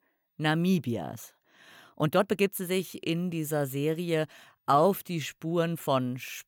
Namibias. Und dort begibt sie sich in dieser Serie auf die Spuren von